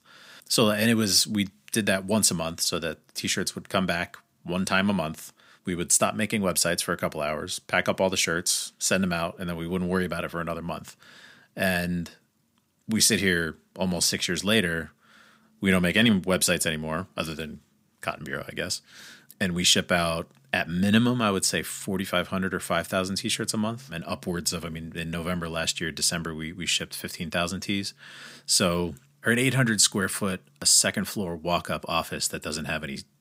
So, and it was, we did that once a month so that t shirts would come back one time a month. We would stop making websites for a couple hours, pack up all the shirts, send them out, and then we wouldn't worry about it for another month. And we sit here almost six years later. We don't make any websites anymore other than Cotton Bureau, I guess. And we ship out, at minimum, I would say 4,500 or 5,000 t shirts a month. And upwards of, I mean, in November last year, December, we, we shipped 15,000 tees. So, or an 800 square foot, a second floor walk up office that doesn't have any